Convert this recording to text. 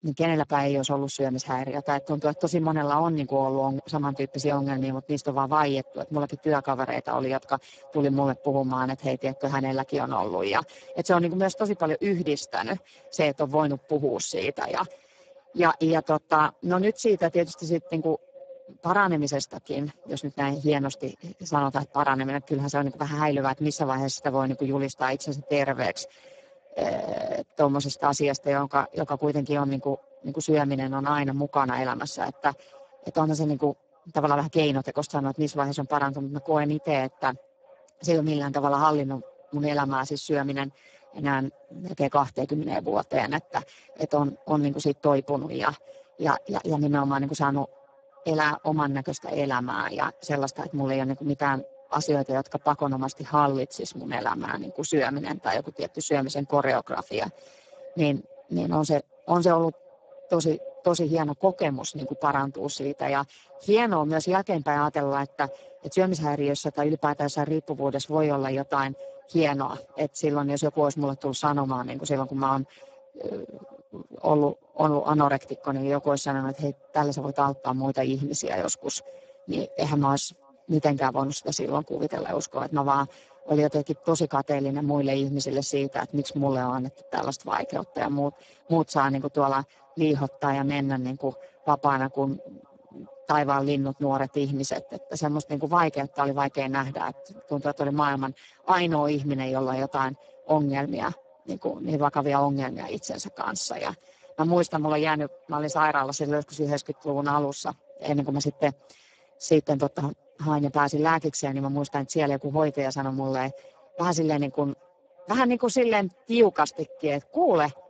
niin kenelläpä ei olisi ollut syömishäiriötä. Et Tuntuu, että tosi monella on niinku ollut samantyyppisiä ongelmia, mutta niistä on vain vaiettu. Mullakin työkavereita oli, jotka tuli mulle puhumaan, että hei, tietääkö hänelläkin on ollut. Ja et se on niinku myös tosi paljon yhdistänyt se, että on voinut puhua siitä. Ja, ja, ja tota, no nyt siitä tietysti siitä niinku paranemisestakin, jos nyt näin hienosti sanotaan, että paraneminen kyllähän se on niinku vähän häilyvää, että missä vaiheessa sitä voi niinku julistaa itsensä terveeksi tuommoisesta asiasta, joka, joka kuitenkin on, niin kuin, niin kuin syöminen on aina mukana elämässä, että et onhan se niin kuin, tavallaan vähän keinotekosta sanoa, että missä vaiheessa on parantunut, mutta mä koen itse, että se ei ole millään tavalla hallinnut mun elämää, siis syöminen enää melkein 20 vuoteen, että et on, on niin kuin siitä toipunut ja, ja, ja, ja nimenomaan niin kuin saanut elää oman näköistä elämää ja sellaista, että mulla ei ole niin kuin mitään asioita, jotka pakonomaisesti hallitsis mun elämää, niin kuin syöminen tai joku tietty syömisen koreografia, niin, niin on, se, on, se, ollut tosi, tosi hieno kokemus niin kuin siitä. Ja hienoa myös jälkeenpäin ajatella, että, että syömishäiriössä tai ylipäätään jossain riippuvuudessa voi olla jotain hienoa. Että silloin, jos joku olisi mulle tullut sanomaan, niin kuin silloin kun mä olen ollut, ollut anorektikko, niin joku olisi sanonut, että hei, tällä sä voit auttaa muita ihmisiä joskus. Niin eihän mä olisi mitenkään voinut sitä silloin kuvitella ja uskoa. Mä vaan olin jotenkin tosi kateellinen muille ihmisille siitä, että miksi mulle on annettu tällaista vaikeutta, ja muut, muut saa niinku tuolla liihottaa ja mennä niinku vapaana, kuin taivaan linnut nuoret ihmiset. Että semmoista niinku vaikeutta oli vaikea nähdä. Että Tuntuu, että oli maailman ainoa ihminen, jolla on jotain ongelmia, niinku niin vakavia ongelmia itsensä kanssa. Ja mä muistan, mulla on jäänyt, mä olin sairaalassa joskus 90-luvun alussa, ennen kuin mä sitten sitten tota, hain ja pääsin lääkikseen, niin mä muistan, että siellä joku hoitaja sanoi mulle vähän silleen niin kuin, vähän niin kuin silleen tiukastikin, että kuule,